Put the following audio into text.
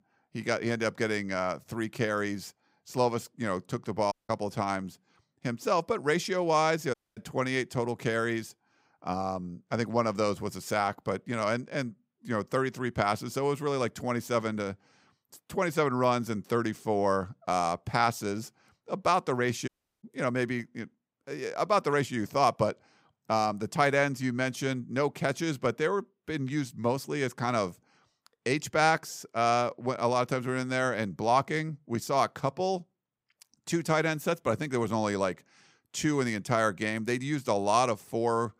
He got, he ended up getting, uh, three carries slovis you know took the ball couple of times himself but ratio wise you know had 28 total carries um i think one of those was a sack but you know and and you know 33 passes so it was really like 27 to 27 runs and 34 uh passes about the ratio you know maybe you know, about the ratio you thought but um the tight ends you mentioned no catches but they were being used mostly as kind of H-backs uh, a lot of times were in there, and blocking, we saw a couple, two tight end sets, but I think there was only like two in the entire game. They'd used a lot of four